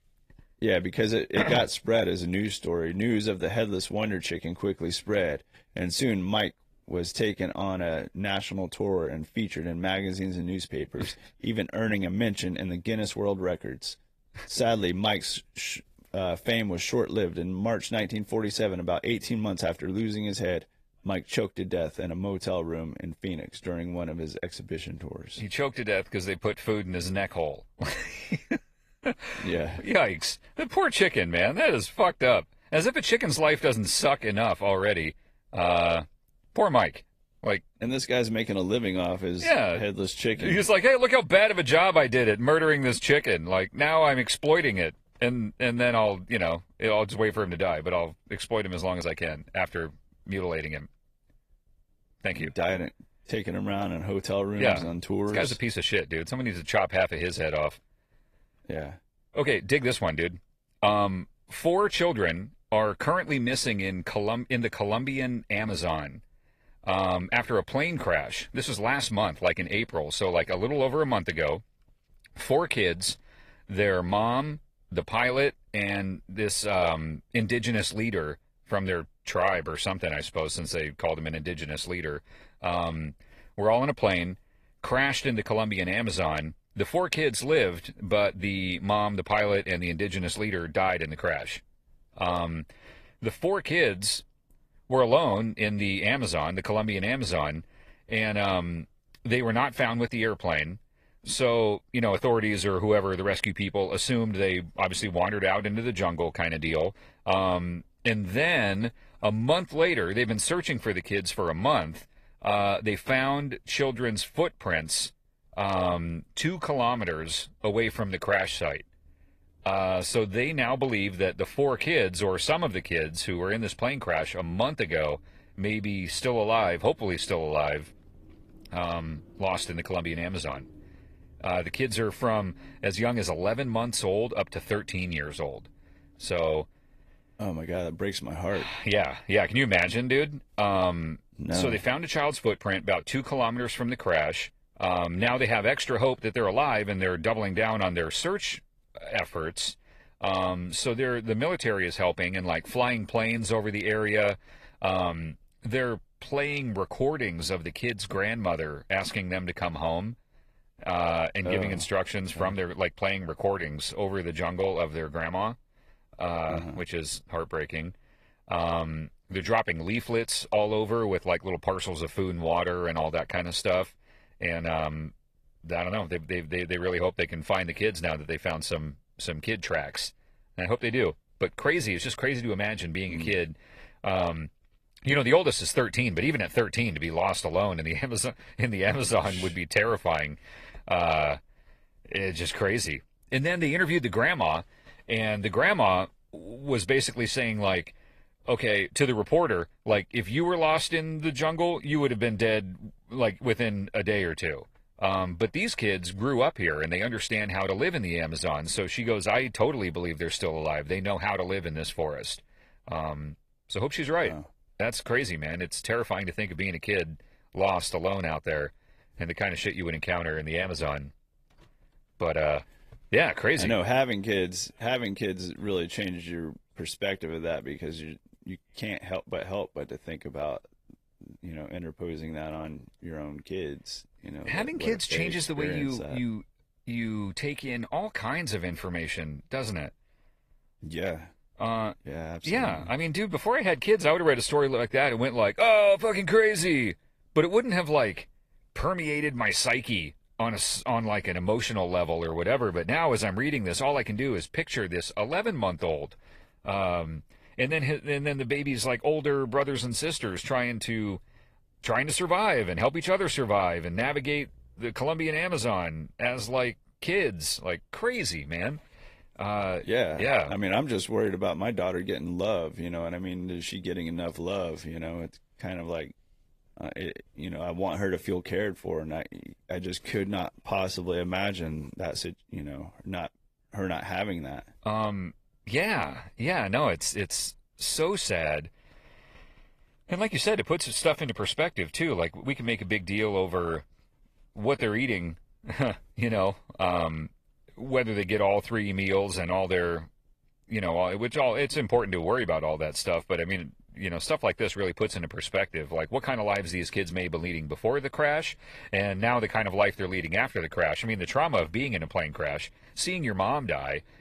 yeah because it, it got spread as a news story news of the headless wonder chicken quickly spread and soon mike was taken on a national tour and featured in magazines and newspapers even earning a mention in the guinness world records sadly mike's sh- uh, fame was short-lived in march nineteen forty seven about eighteen months after losing his head mike choked to death in a motel room in phoenix during one of his exhibition tours he choked to death because they put food in his neck hole yeah yikes the poor chicken man that is fucked up as if a chicken's life doesn't suck enough already uh poor mike like and this guy's making a living off his yeah. headless chicken he's like hey look how bad of a job i did at murdering this chicken like now i'm exploiting it and and then i'll you know i'll just wait for him to die but i'll exploit him as long as i can after mutilating him thank and you and taking him around in hotel rooms yeah. on tours this Guys, a piece of shit dude someone needs to chop half of his head off yeah. Okay, dig this one, dude. Um, four children are currently missing in Colum- in the Colombian Amazon um, after a plane crash. This was last month, like in April, so like a little over a month ago. Four kids, their mom, the pilot, and this um, indigenous leader from their tribe or something, I suppose, since they called him an indigenous leader, um, were all in a plane, crashed in the Colombian Amazon, the four kids lived, but the mom, the pilot, and the indigenous leader died in the crash. Um, the four kids were alone in the Amazon, the Colombian Amazon, and um, they were not found with the airplane. So, you know, authorities or whoever, the rescue people, assumed they obviously wandered out into the jungle kind of deal. Um, and then a month later, they've been searching for the kids for a month, uh, they found children's footprints. Um, two kilometers away from the crash site uh, so they now believe that the four kids or some of the kids who were in this plane crash a month ago may be still alive hopefully still alive um, lost in the colombian amazon uh, the kids are from as young as 11 months old up to 13 years old so oh my god that breaks my heart yeah yeah can you imagine dude um, no. so they found a child's footprint about two kilometers from the crash um, now they have extra hope that they're alive, and they're doubling down on their search efforts. Um, so they're, the military is helping and like flying planes over the area. Um, they're playing recordings of the kid's grandmother asking them to come home uh, and oh. giving instructions okay. from their like playing recordings over the jungle of their grandma, uh, mm-hmm. which is heartbreaking. Um, they're dropping leaflets all over with like little parcels of food and water and all that kind of stuff. And um, I don't know. They they they really hope they can find the kids now that they found some some kid tracks. And I hope they do. But crazy, it's just crazy to imagine being mm-hmm. a kid. Um, you know, the oldest is thirteen, but even at thirteen, to be lost alone in the Amazon in the Amazon would be terrifying. Uh, it's just crazy. And then they interviewed the grandma, and the grandma was basically saying like, "Okay," to the reporter, "Like if you were lost in the jungle, you would have been dead." Like within a day or two, um, but these kids grew up here and they understand how to live in the Amazon. So she goes, "I totally believe they're still alive. They know how to live in this forest." Um, so I hope she's right. Yeah. That's crazy, man. It's terrifying to think of being a kid lost alone out there, and the kind of shit you would encounter in the Amazon. But uh, yeah, crazy. No, having kids, having kids really changed your perspective of that because you you can't help but help but to think about you know, interposing that on your own kids. You know, having that, kids changes the way you that. you you take in all kinds of information, doesn't it? Yeah. Uh yeah, absolutely. Yeah. I mean, dude, before I had kids, I would have read a story like that and went like, oh fucking crazy. But it wouldn't have like permeated my psyche on a on like an emotional level or whatever. But now as I'm reading this, all I can do is picture this eleven month old. Um and then, and then the babies, like older brothers and sisters, trying to, trying to survive and help each other survive and navigate the Colombian Amazon as like kids, like crazy, man. Uh, yeah, yeah. I mean, I'm just worried about my daughter getting love. You know, and I mean, is she getting enough love? You know, it's kind of like, uh, it. You know, I want her to feel cared for, and I, I just could not possibly imagine that. You know, not her not having that. Um. Yeah, yeah, no, it's it's so sad, and like you said, it puts stuff into perspective too. Like we can make a big deal over what they're eating, you know, um, whether they get all three meals and all their, you know, which all it's important to worry about all that stuff, but I mean. You know, stuff like this really puts into perspective, like what kind of lives these kids may be leading before the crash, and now the kind of life they're leading after the crash. I mean, the trauma of being in a plane crash, seeing your mom die,